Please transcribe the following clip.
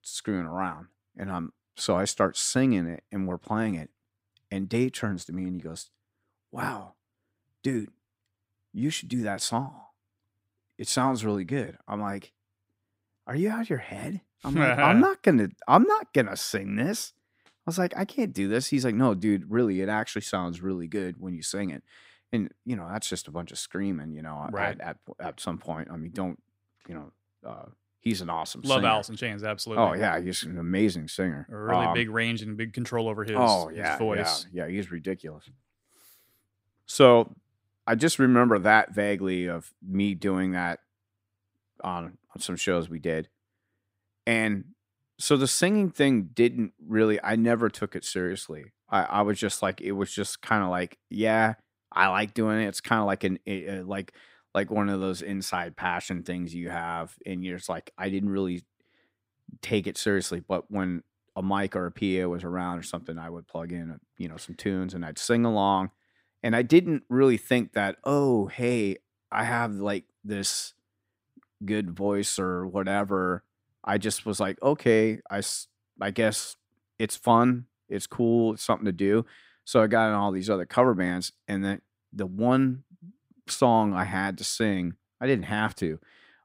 screwing around. And I'm so I start singing it and we're playing it. And Dave turns to me and he goes, Wow, dude, you should do that song. It sounds really good. I'm like, Are you out of your head? I'm like, I'm not gonna, I'm not gonna sing this. I was like, I can't do this. He's like, No, dude, really, it actually sounds really good when you sing it. And you know, that's just a bunch of screaming, you know, right. at, at at some point. I mean, don't, you know, uh, he's an awesome Love singer. Love Allison Chains, absolutely. Oh yeah, he's an amazing singer. A really um, big range and big control over his, oh, yeah, his voice. Yeah, yeah, he's ridiculous. So I just remember that vaguely of me doing that on on some shows we did. And so the singing thing didn't really I never took it seriously. I, I was just like it was just kind of like, yeah. I like doing it. It's kind of like an like like one of those inside passion things you have, and you're just like, I didn't really take it seriously. But when a mic or a PA was around or something, I would plug in, you know, some tunes and I'd sing along. And I didn't really think that, oh, hey, I have like this good voice or whatever. I just was like, okay, I, I guess it's fun. It's cool. It's something to do so i got in all these other cover bands and then the one song i had to sing i didn't have to